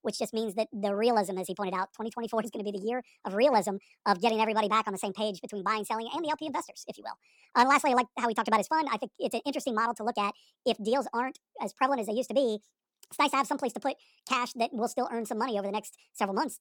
which just means that the realism, as he pointed out, 2024 is going to be the year of realism of getting everybody back on the same page between buying, selling, and the LP investors, if you will. Uh, and lastly, I like how he talked about his fund. I think it's an interesting model to look at if deals aren't as prevalent as they used to be. It's nice to have some place to put cash that will still earn some money over the next several months